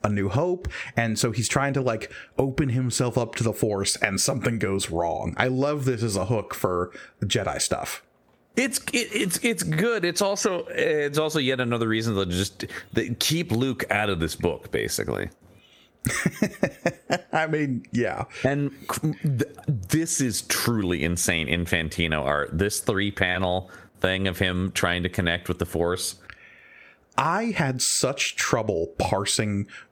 A New Hope, and so he's trying to like open himself up to the Force, and something goes wrong. I love this as a hook for the Jedi stuff. It's it, it's it's good. It's also it's also yet another reason to just keep Luke out of this book, basically. I mean, yeah. And th- this is truly insane Infantino art. This three-panel thing of him trying to connect with the force. I had such trouble parsing